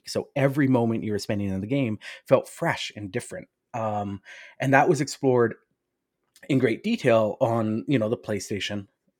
so every moment you were spending in the game felt fresh and different um and that was explored in great detail on you know the PlayStation